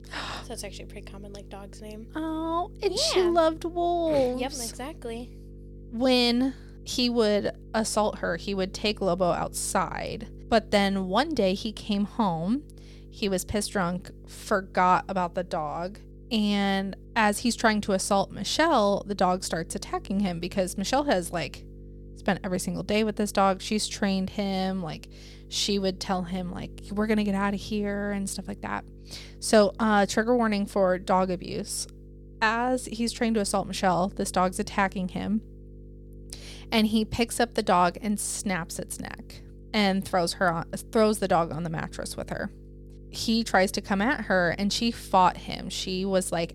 So it's actually a pretty common like dog's name. Oh and yeah. she loved wolves. yep, exactly. When he would assault her, he would take Lobo outside. But then one day he came home, he was pissed drunk, forgot about the dog. And as he's trying to assault Michelle, the dog starts attacking him because Michelle has like spent every single day with this dog. She's trained him. Like she would tell him, like, we're gonna get out of here and stuff like that. So uh trigger warning for dog abuse. As he's trained to assault Michelle, this dog's attacking him and he picks up the dog and snaps its neck and throws her on, throws the dog on the mattress with her he tries to come at her and she fought him she was like